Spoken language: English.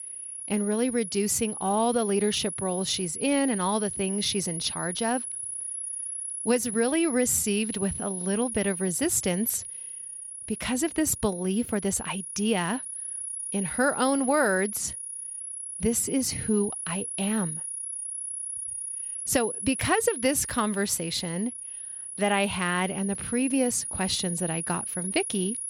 And really reducing all the leadership roles she's in and all the things she's in charge of was really received with a little bit of resistance because of this belief or this idea, in her own words, this is who I am. So, because of this conversation that I had and the previous questions that I got from Vicki,